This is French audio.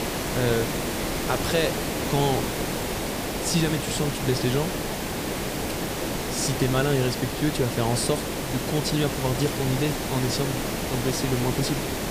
Euh, après, quand si jamais tu sens que tu blesses les gens, si tu es malin et respectueux, tu vas faire en sorte de continuer à pouvoir dire ton idée en essayant d'en blesser le moins possible. Euh,